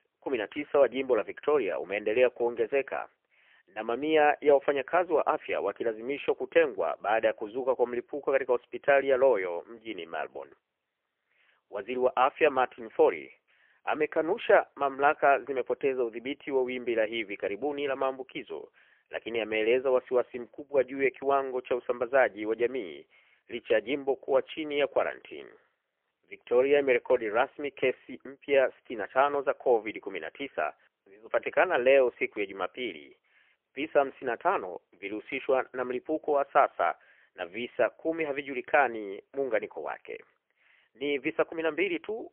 wa jimbo la victoria umeendelea kuongezeka na mamia ya wafanyakazi wa afya wakilazimishwa kutengwa baada ya kuzuka kwa mlipuko katika hospitali ya loyo mjini melbourne waziri wa afya martin fory amekanusha mamlaka zimepoteza udhibiti wa wimbi la hivi karibuni la maambukizo lakini ameeleza wasiwasi mkubwa juu ya kiwango cha usambazaji wa jamii licha ya jimbo kuwa chini ya qarantin victoria imerekodi rasmi kesi mpya 65 za covid-19 zilizopatikana leo siku ya jumapili visa 5 vilihusishwa na mlipuko wa sasa na visa 1 havijulikani muunganiko wake ni visa 1n mb tu